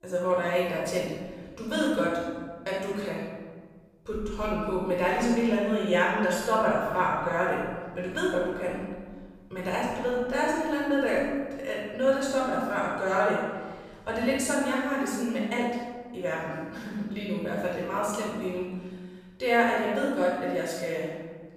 hvor der er en, der er tændt. Du ved godt, at du kan putte hånden på, men der er ligesom et eller andet i hjernen, der stopper dig fra at gøre det men du ved godt, du kan. Men der er, du ved, der er sådan et eller andet med, der, at noget, der stopper dig fra at gøre det. Og det er lidt sådan, jeg har det sådan med alt i verden, lige nu i hvert fald. Det er meget slemt lige nu. Det er, at jeg ved godt, at jeg skal